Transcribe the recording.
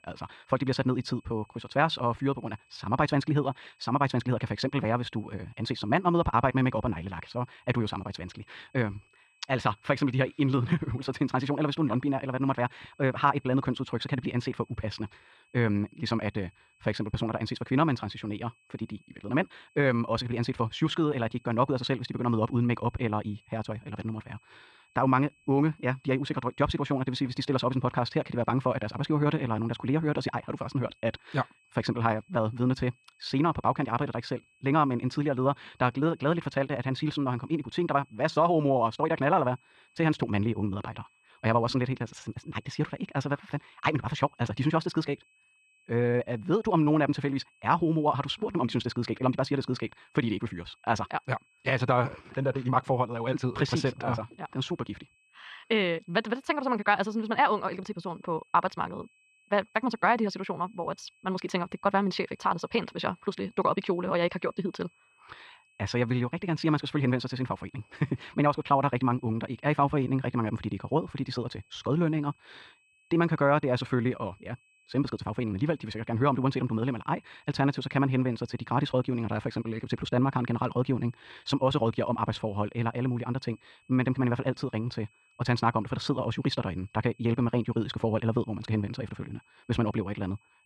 Altså, folk, de bliver sat ned i tid på kryds og tværs, og fyret på grund af samarbejdsvanskeligheder. Samarbejdsvanskeligheder kan for eksempel være, hvis du øh, anses som mand og møder på arbejde med make-up og neglelak, så er du jo samarbejdsvanskelig. Øhm, Altså, for eksempel de her indledende øvelser til en transition, eller hvis du er non eller hvad det nu måtte være, øh, har et blandet kønsudtryk, så kan det blive anset for upassende. Øhm, ligesom at øh, for eksempel personer, der anses for kvinder, man transitionerer, fordi de i virkeligheden er mænd. Øhm, Og så kan blive anset for syuskede, eller at de ikke gør nok ud af sig selv, hvis de begynder at møde op uden make eller i herretøj, eller hvad det nu måtte være. Der er jo mange unge, ja, de er i usikre jobsituationer. Det vil sige, hvis de stiller sig op i en podcast her, kan de være bange for, at deres arbejdsgiver hører det, eller at nogle af deres kolleger hører det og siger, ej, har du faktisk hørt, at ja. for eksempel har jeg været vidne til senere på bagkant, jeg arbejder der ikke selv længere, men en tidligere leder, der glædeligt fortalte, at Hans Hilsen, når han kom ind i butikken, der var, hvad så, homo, og står I der knaller, eller hvad? Til hans to mandlige unge medarbejdere. Og jeg var jo også sådan lidt helt... Altså, altså, altså nej, det siger du da ikke. Altså, hvad fanden? Ej, men du er bare for sjov. Altså, de synes jo også, det er skideskægt. Øh, ved du, om nogen af dem tilfældigvis er homoer? Og har du spurgt dem, om de synes, det er skideskægt? Eller om de bare siger, det er skideskægt, fordi det ikke vil fyres? Altså... Ja, ja. ja altså, der, den der del i magtforholdet er jo altid... Præcis. Present, altså. ja. Den er super giftig. Øh, hvad, hvad tænker du så, man kan gøre? Altså, sådan, hvis man er ung og LGBT-person på arbejdsmarkedet, hvad, hvad, kan man så gøre i de her situationer, hvor at man måske tænker, det kan godt være, at min chef ikke tager det så pænt, hvis jeg pludselig dukker op i kjole, og jeg ikke har gjort det til. Altså, jeg vil jo rigtig gerne sige, at man skal selvfølgelig henvende sig til sin fagforening. Men jeg er også godt klar at der er rigtig mange unge, der ikke er i fagforening. Rigtig mange af dem, fordi de ikke har råd, fordi de sidder til skodlønninger. Det, man kan gøre, det er selvfølgelig at ja, Send besked til fagforeningen alligevel. De vil sikkert gerne høre, om det, uanset om du er medlem eller ej, alternativt, så kan man henvende sig til de gratis rådgivninger, der er for eksempel LGBT Plus Danmark har en generel rådgivning, som også rådgiver om arbejdsforhold eller alle mulige andre ting. Men dem kan man i hvert fald altid ringe til og tage en snak om det, for der sidder også jurister derinde, der kan hjælpe med rent juridiske forhold, eller ved, hvor man skal henvende sig efterfølgende, hvis man oplever et eller andet.